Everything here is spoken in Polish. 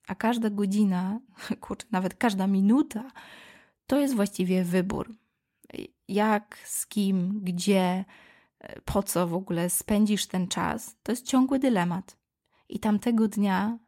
a każda godzina, kurczę, nawet każda minuta to jest właściwie wybór. Jak, z kim, gdzie, po co w ogóle spędzisz ten czas, to jest ciągły dylemat. I tamtego dnia,